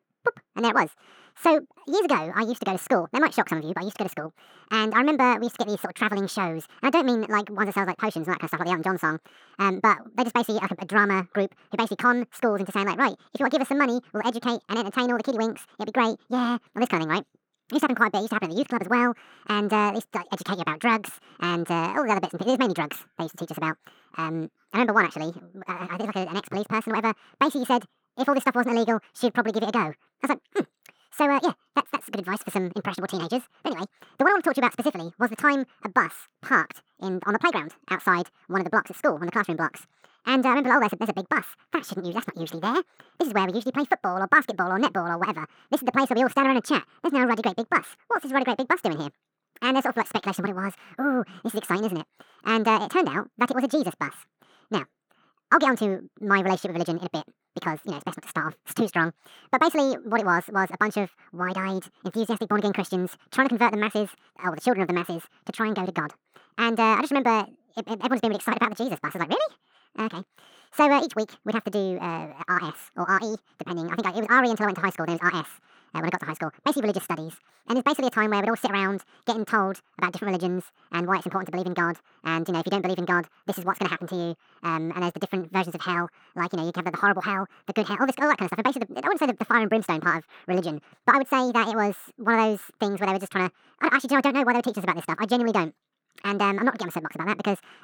boop, and there it was. So. Years ago, I used to go to school. That might shock some of you, but I used to go to school, and I remember we used to get these sort of travelling shows. And I don't mean like ones that sell like potions and all that kind of stuff, like the Elton John song. um But they just basically like a, a drama group who basically con schools into saying like, right, if you want to give us some money, we'll educate and entertain all the winks It'll be great, yeah, on this kind of thing, right? It used to happen quite a bit. It used to happen at the youth club as well. And uh, they used to like, educate you about drugs and uh, all the other bits and pieces. It was mainly drugs they used to teach us about. Um, and I remember one, actually, uh, I think it was like a, an ex-police person or whatever. Basically, he said, if all this stuff wasn't illegal, she'd probably give it a go. I was like, hmm. So, uh, yeah, that's that's good advice for some impressionable teenagers. But anyway... The one I want to talk to you about specifically was the time a bus parked in on the playground outside one of the blocks at school one of the classroom blocks, and uh, I remember, oh, there's a there's a big bus that shouldn't use that's not usually there. This is where we usually play football or basketball or netball or whatever. This is the place where we all stand around and chat. There's now a ruddy great big bus. What's this ruddy great big bus doing here? And there's sort of like speculation of what it was. Ooh, this is exciting, isn't it? And uh, it turned out that it was a Jesus bus. Now, I'll get on to my relationship with religion in a bit because you know it's best not to start off too strong. But basically, what it was was a bunch of wide eyed, enthusiastic, born again Christians trying to convert the masses or the children of the masses to try and go to God. And uh, I just remember everyone's been really excited about the Jesus bus. I was like, really? Uh, okay. So uh, each week we'd have to do uh, RS or RE, depending. I think I, it was RE until I went to high school. Then it was RS uh, when I got to high school. Basically, religious studies. And it's basically a time where we'd all sit around getting told about different religions and why it's important to believe in God. And, you know, if you don't believe in God, this is what's going to happen to you. Um, and there's the different versions of hell. Like, you know, you have the, the horrible hell, the good hell, all, this, all that kind of stuff. And basically, the I wouldn't say the the fire and brimstone part of religion, but I would say that it was one of those things where they were just trying to. I don't, actually, you know? I don't know why they were teaching us about this stuff. I genuinely don't. And um, I'm not going to get on my soapbox about that because